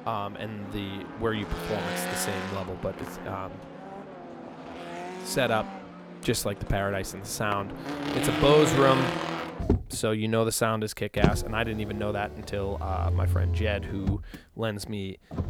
um and the where you perform, it's the same level, but it's um set up just like the paradise and the sound. It's a Bose room, so you know the sound is kick ass, and I didn't even know that until uh my friend Jed, who lends me